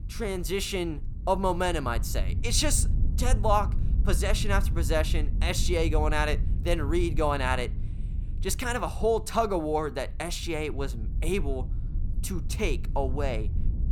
transition of momentum I'd say. It's just deadlock Possession after possession, SGA going at it, then Reed going at it. Just kind of a whole tug of war that SGA was able to take away,